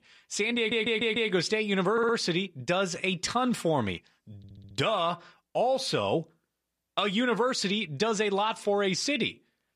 San Diego State University does a ton for me. Duh. Also, a university does a lot for a city.